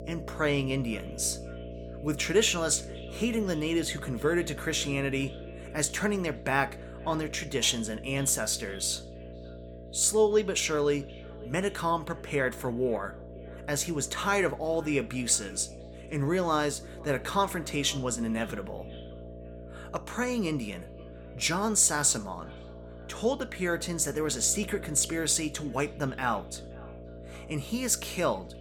and praying Indians, with traditionalists hating the natives who converted to Christianity as turning their back. On their traditions and ancestors. Slowly but surely, Medicom prepared for war, as he was tired of all the abuses and realized that a confrontation wasn't inevitable. A praying Indian, John Sassamon, told the Puritans that there was a secret conspiracy to wipe them out. And he is killed,